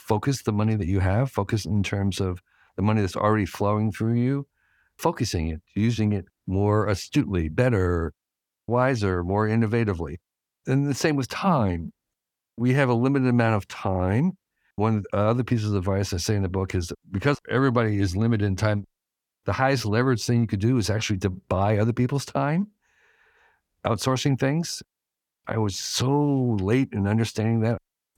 focus the money that you have, focus in terms of the money that's already flowing through you, focusing it, using it more astutely, better, wiser, more innovatively. And the same with time. We have a limited amount of time. One of the other piece of advice I say in the book is because everybody is limited in time, the highest leverage thing you could do is actually to buy other people's time, outsourcing things. I was so late in understanding that